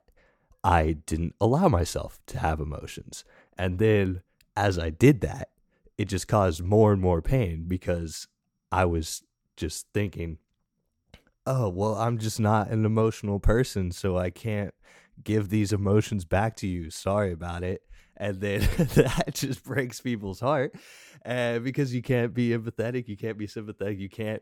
I didn't allow myself to have emotions. and then, as I did that it just caused more and more pain because i was just thinking oh well i'm just not an emotional person so i can't give these emotions back to you sorry about it and then that just breaks people's heart uh, because you can't be empathetic you can't be sympathetic you